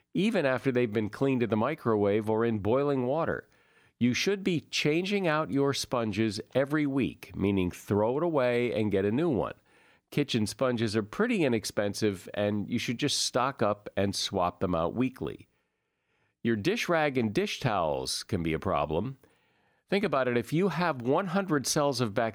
even after they've been cleaned in the microwave or in boiling water. You should be changing out your sponges every week, meaning throw it away and get a new one. Kitchen sponges are pretty inexpensive, and you should just stock up and swap them out weekly. Your dish rag and dish towels can be a problem. Think about it if you have 100 cells of